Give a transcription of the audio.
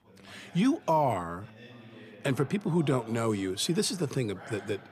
You are. And for people who don't know you, see, this is the thing that, that